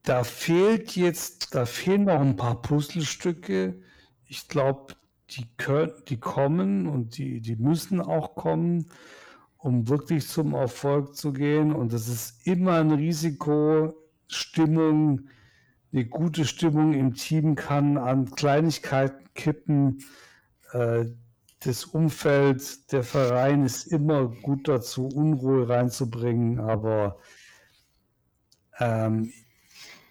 da fehlt jetzt, da fehlen noch ein paar Puzzlestücke. Ich glaube, die, die kommen und die, die müssen auch kommen, um wirklich zum Erfolg zu gehen. Und das ist immer ein Risiko, Stimmung. Eine gute Stimmung im Team kann an Kleinigkeiten kippen. Das Umfeld der Verein ist immer gut dazu, Unruhe reinzubringen, aber ähm,